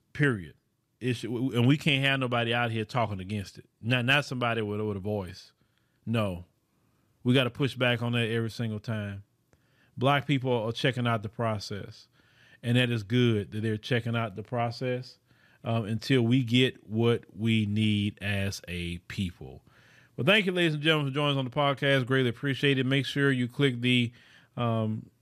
period issue. And we can't have nobody out here talking against it. Not, not somebody with, with a voice. No, we got to push back on that every single time. Black people are checking out the process and that is good that they're checking out the process um, until we get what we need as a people. Well, thank you, ladies and gentlemen, for joining us on the podcast. Greatly appreciate it. Make sure you click the um,